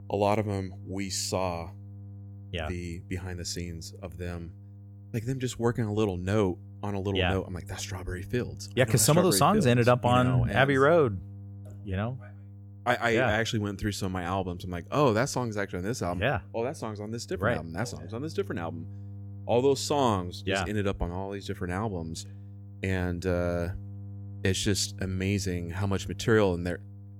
a lot of them we saw, yeah. the behind the scenes of them, like them just working a little note. On a little yeah. note, I'm like, that's Strawberry Fields. Yeah, because some Strawberry of those songs Fields. ended up on yes. Abbey Road. You know? I, I, yeah. I actually went through some of my albums. I'm like, oh, that song's actually on this album. Yeah. Oh, that song's on this different right. album. That song's yeah. on this different album. All those songs yeah. just ended up on all these different albums. And uh, it's just amazing how much material in their